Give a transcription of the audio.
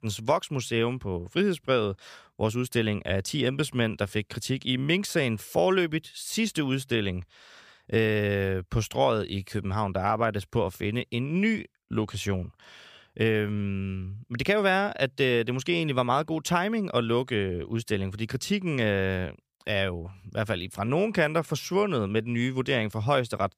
Voksmuseum på Frihedsbrevet vores udstilling af 10 embedsmænd, der fik kritik i Mink-sagen sidste udstilling øh, på strået i København, der arbejdes på at finde en ny lokation. Men det kan jo være, at det måske egentlig var meget god timing at lukke udstillingen, fordi kritikken er jo i hvert fald fra nogle kanter forsvundet med den nye vurdering fra